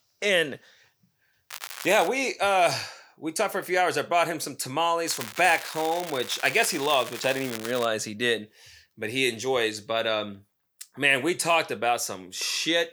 and yeah we uh we talked for a few hours i brought him some tamales from back home which i guess he loves which i didn't even realize he did but he enjoys but um, man we talked about some shit